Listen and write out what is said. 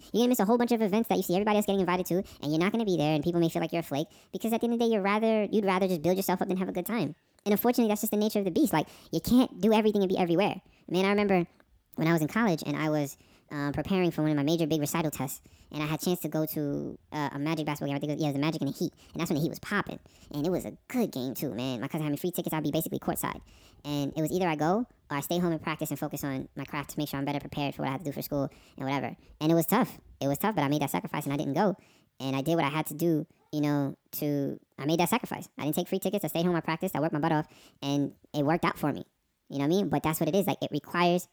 You're gonna miss a whole bunch of events that you see everybody else getting invited to, and you're not gonna be there. And people may feel like you're a flake. Because at the end of the day, you're rather, you'd are rather you rather just build yourself up than have a good time. And unfortunately, that's just the nature of the beast. Like, you can't do everything and be everywhere. Man, I remember when I was in college and I was um, preparing for one of my major big recital tests. And I had a chance to go to uh, a magic basketball game. I think it was, yeah, it was the magic and the heat. And that's when the heat was popping. And it was a good game, too, man. My cousin had me free tickets, I'd be basically courtside. And it was either I go or I stay home and practice and focus on my craft to make sure I'm better prepared for what I had to do for school and whatever. And it was tough. It was tough, but I made that sacrifice and I didn't go. And I did what I had to do, you know, to, I made that sacrifice. I didn't take free tickets. I stayed home, I practiced, I worked my butt off, and it worked out for me. You know what I mean? But that's what it is. Like, it requires